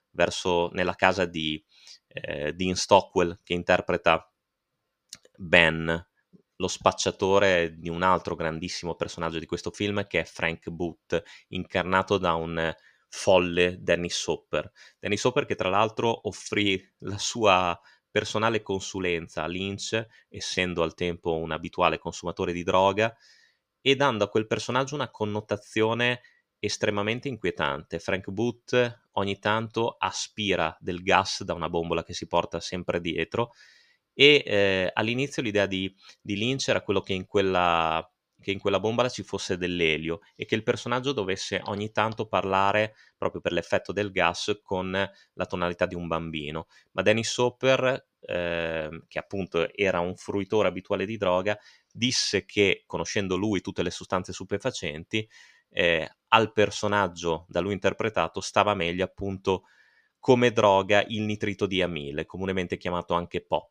verso, nella casa di eh, Dean Stockwell, che interpreta Ben, lo spacciatore di un altro grandissimo personaggio di questo film, che è Frank Booth, incarnato da un folle Dennis Sopper, Danny Sopper che tra l'altro offrì la sua personale consulenza a Lynch essendo al tempo un abituale consumatore di droga e dando a quel personaggio una connotazione estremamente inquietante. Frank Booth ogni tanto aspira del gas da una bombola che si porta sempre dietro e eh, all'inizio l'idea di, di Lynch era quello che in quella che in quella bomba ci fosse dell'elio e che il personaggio dovesse ogni tanto parlare proprio per l'effetto del gas con la tonalità di un bambino. Ma Dennis Hopper, eh, che appunto era un fruitore abituale di droga, disse che conoscendo lui tutte le sostanze stupefacenti, eh, al personaggio da lui interpretato stava meglio appunto come droga il nitrito di amile, comunemente chiamato anche